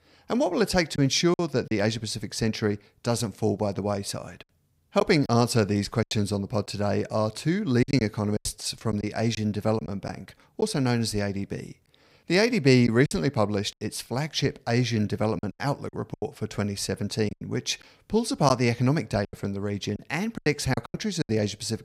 And what will it take to ensure that the Asia Pacific century doesn't fall by the wayside? Helping answer these questions on the pod today are two leading economists from the Asian Development Bank, also known as the ADB the adb recently published its flagship asian development outlook report for 2017 which pulls apart the economic data from the region and predicts how countries of the asia